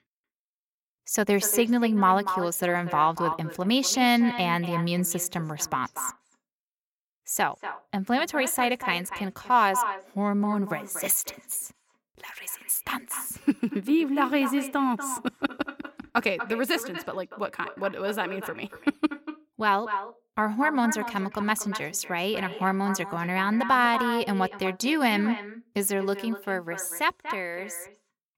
So they're signaling molecules that are involved with inflammation and the immune system response. So inflammatory cytokines can cause hormone resistance la resistance vive la resistance okay the resistance but like what kind what, what does that mean for me well our hormones are chemical messengers right and our hormones are going around the body and what they're doing is they're looking for receptors